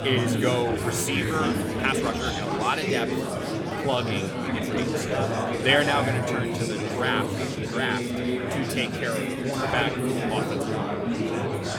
is go receiver, pass rusher, and a lot of depth plugging in free agency. They are now going to turn to the draft, the draft, to take care of cornerback, offensive line.